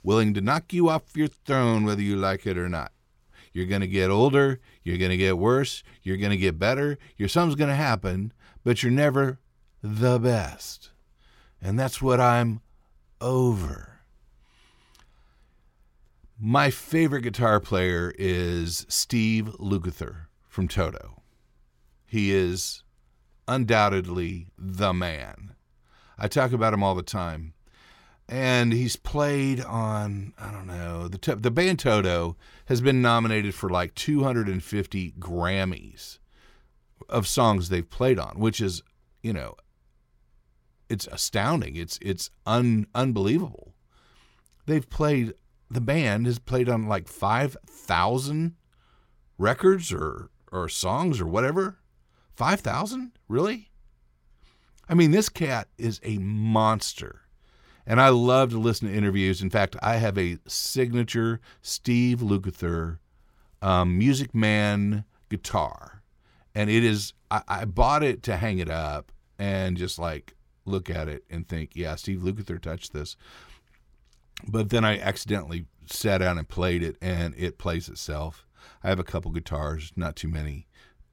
willing to knock you off your throne whether you like it or not you're going to get older you're going to get worse you're going to get better your sum's going to happen but you're never the best and that's what i'm over my favorite guitar player is Steve Lukather from Toto. He is undoubtedly the man. I talk about him all the time. And he's played on, I don't know, the the band Toto has been nominated for like 250 Grammys of songs they've played on, which is, you know, it's astounding. It's it's un, unbelievable. They've played the band has played on like 5,000 records or, or songs or whatever. 5,000? Really? I mean, this cat is a monster. And I love to listen to interviews. In fact, I have a signature Steve Lukather um, Music Man guitar. And it is, I, I bought it to hang it up and just like look at it and think, yeah, Steve Lukather touched this. But then I accidentally sat down and played it, and it plays itself. I have a couple guitars, not too many,